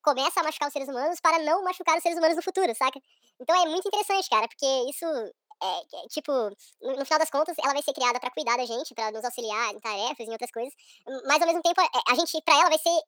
ó, começa a machucar os seres humanos para não machucar os seres humanos no futuro, saca? Então é muito interessante, cara, porque isso é, é tipo. No, no final das contas ela vai ser criada para cuidar da gente para nos auxiliar em tarefas em outras coisas mas ao mesmo tempo a, a gente para ela vai ser